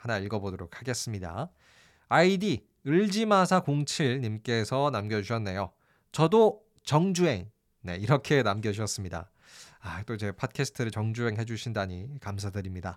하나 읽어보도록 하겠습니다. 아이디 을지마사07님께서 남겨주셨네요. 저도 정주행... 네, 이렇게 남겨주셨습니다. 아, 또제 팟캐스트를 정주행 해주신다니 감사드립니다.